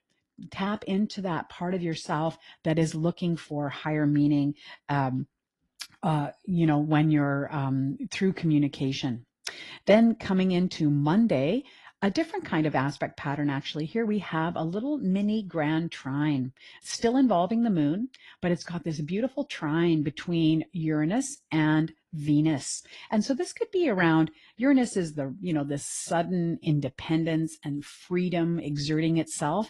Tap into that part of yourself that is looking for higher meaning, um, uh, you know, when you're um, through communication. Then coming into Monday, a different kind of aspect pattern, actually. Here we have a little mini grand trine, still involving the moon, but it's got this beautiful trine between Uranus and. Venus. And so this could be around Uranus is the, you know, this sudden independence and freedom exerting itself.